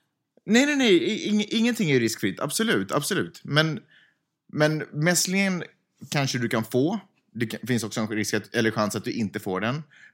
Nej, nej, nej ing- ingenting är riskfritt. Absolut, absolut. Men, men mässlingen kanske du kan få. Det finns också en risk att, eller chans att du inte får den.